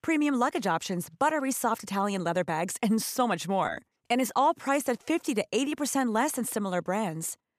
premium luggage options, buttery soft Italian leather bags, and so much more. And is all priced at 50 to 80% less than similar brands.